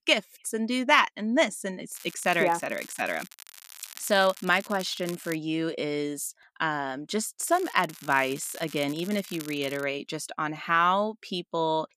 gifts and do that and this and this, et, cetera, yeah. et cetera, et cetera, et cetera. So, my question for you is um, just some advice, again, even if you reiterate, just on how people